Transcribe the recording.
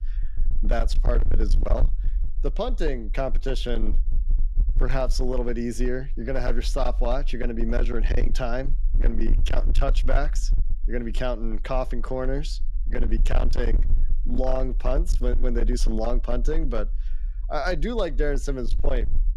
that's part of it as well. The punting competition, perhaps a little bit easier. You're gonna have your stopwatch, you're gonna be measuring hang time, you're gonna be counting touchbacks, you're gonna be counting coughing corners, you're gonna be counting long punts when, when they do some long punting. But I, I do like Darren Simmons' point